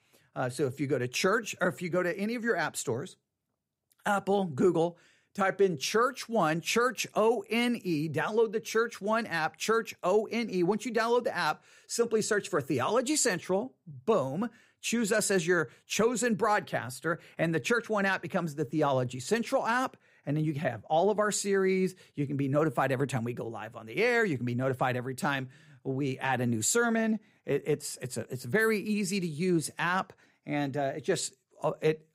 Uh, so, if you go to church or if you go to any of your app stores, Apple, Google, Type in Church One, Church O N E. Download the Church One app, Church O N E. Once you download the app, simply search for Theology Central. Boom, choose us as your chosen broadcaster, and the Church One app becomes the Theology Central app. And then you have all of our series. You can be notified every time we go live on the air. You can be notified every time we add a new sermon. It, it's it's a it's a very easy to use app, and uh, it just. It